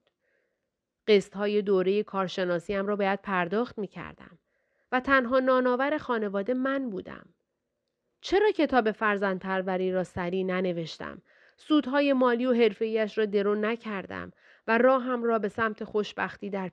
قصدهای دوره کارشناسی را باید پرداخت می و تنها نانآور خانواده من بودم. چرا کتاب فرزن را سریع ننوشتم؟ سودهای مالی و حرفیش را درو نکردم و راهم را به سمت خوشبختی در